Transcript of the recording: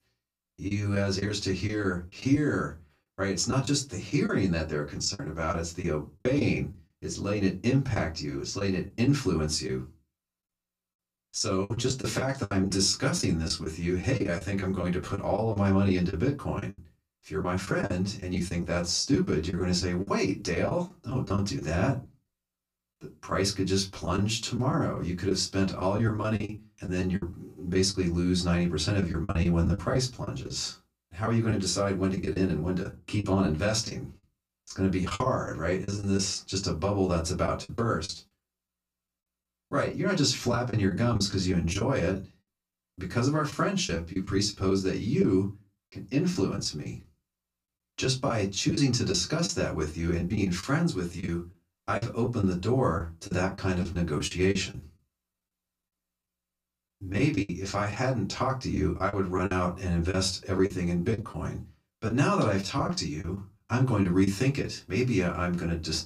You who has ears to hear, hear, right? It's not just the hearing that they're concerned about. It's the obeying. It's letting it impact you. It's letting it influence you. So just the fact that I'm discussing this with you, hey, I think I'm going to put all of my money into Bitcoin. If you're my friend and you think that's stupid, you're going to say, wait, Dale, no, don't do that. The price could just plunge tomorrow. You could have spent all your money and then you're basically lose 90% of your money when the price plunges how are you going to decide when to get in and when to keep on investing it's going to be hard right isn't this just a bubble that's about to burst right you're not just flapping your gums cuz you enjoy it because of our friendship you presuppose that you can influence me just by choosing to discuss that with you and being friends with you i've opened the door to that kind of negotiation maybe if i hadn't talked to you i would run out and invest everything in bitcoin but now that i've talked to you i'm going to rethink it maybe i'm going to just